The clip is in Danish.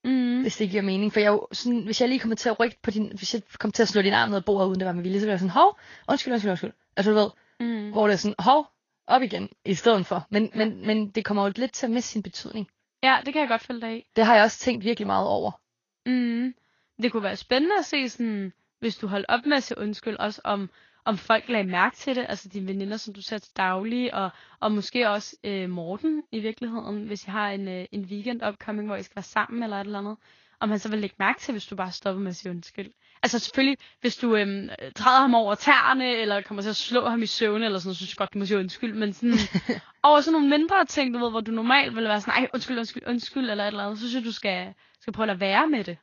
Mm. Hvis det giver mening For jeg sådan, hvis jeg lige kommer til at rykke på din Hvis jeg kommer til at slå din arm ned bor bordet Uden det var med vilje Så vil sådan Hov, undskyld, undskyld, undskyld, undskyld Altså du ved mm. Hvor det er sådan Hov, op igen i stedet for. Men, ja. men, men, det kommer jo lidt til at miste sin betydning. Ja, det kan jeg godt følge dig af. Det har jeg også tænkt virkelig meget over. Mm. Det kunne være spændende at se, sådan, hvis du holdt op med at sige undskyld, også om, om folk lagde mærke til det, altså dine veninder, som du ser til daglig, og, og måske også øh, Morten i virkeligheden, hvis I har en, øh, en weekend-upcoming, hvor I skal være sammen eller et eller andet og man så vil lægge mærke til, hvis du bare stopper med at sige undskyld. Altså selvfølgelig, hvis du træder øhm, ham over tærne, eller kommer til at slå ham i søvne, eller sådan noget, så synes jeg godt, du må sige undskyld. Men sådan, over sådan nogle mindre ting, du ved, hvor du normalt vil være sådan, nej, undskyld, undskyld, undskyld, eller et eller andet, så synes jeg, du skal, skal prøve at være med det.